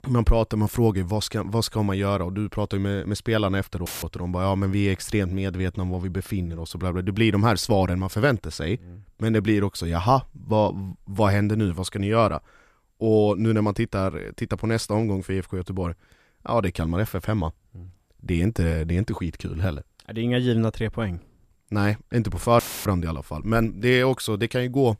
man pratar, man frågar vad ska vad ska man göra och du pratar ju med, med spelarna efteråt och de bara Ja men vi är extremt medvetna om var vi befinner oss och bla, bl.a. Det blir de här svaren man förväntar sig mm. Men det blir också jaha, vad, vad händer nu, vad ska ni göra? Och nu när man tittar, tittar på nästa omgång för IFK Göteborg Ja det är Kalmar FF hemma mm. det, är inte, det är inte skitkul heller är Det är inga givna tre poäng Nej, inte på förhand i alla fall Men det är också, det kan ju gå